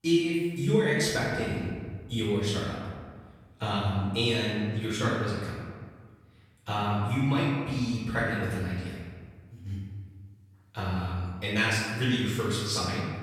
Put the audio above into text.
if you are expecting your startup. Um, and your startup doesn't come. Um, you might be pregnant with an idea, mm-hmm. um, and that's really your first sign.